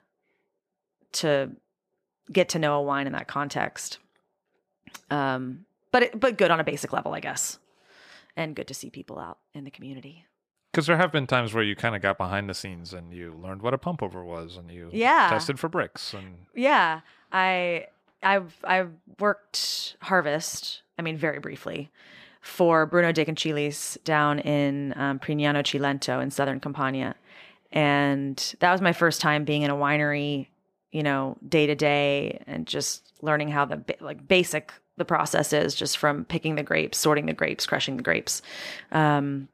to get to know a wine in that context. Um, but it, but good on a basic level, I guess, and good to see people out in the community because there have been times where you kind of got behind the scenes and you learned what a pump over was and you yeah. tested for bricks and yeah I I've I've worked harvest I mean very briefly for Bruno Chili's down in um Prignano Cilento in Southern Campania and that was my first time being in a winery you know day to day and just learning how the ba- like basic the process is just from picking the grapes sorting the grapes crushing the grapes um